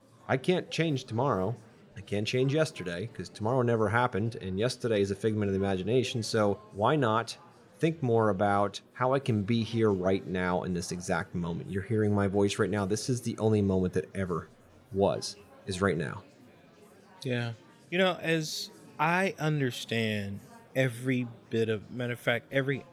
I can't change tomorrow. I can't change yesterday because tomorrow never happened, and yesterday is a figment of the imagination. So why not think more about how I can be here right now in this exact moment? You're hearing my voice right now. This is the only moment that ever was, is right now. Yeah. You know, as I understand every bit of matter of fact, every